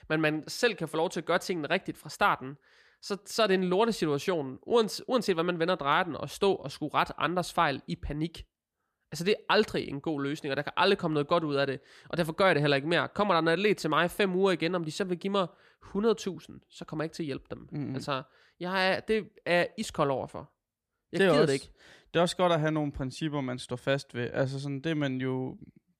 men man selv kan få lov til at gøre tingene rigtigt fra starten, så, så er det en lortesituation. Uanset hvad man vender drejten og stå og skal ret andres fejl i panik. Altså, det er aldrig en god løsning, og der kan aldrig komme noget godt ud af det, og derfor gør jeg det heller ikke mere. Kommer der noget atlet til mig fem uger igen, om de så vil give mig 100.000, så kommer jeg ikke til at hjælpe dem. Mm-hmm. Altså, jeg er, det er iskold overfor. Jeg det, ikke. Det, er også, det er også godt at have nogle principper, man står fast ved. Altså sådan det, man jo,